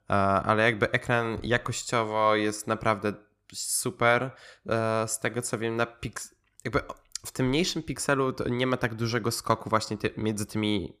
ale jakby ekran jakościowo jest naprawdę super z tego co wiem na pik... Jakby w tym mniejszym pikselu to nie ma tak dużego skoku właśnie ty... między tymi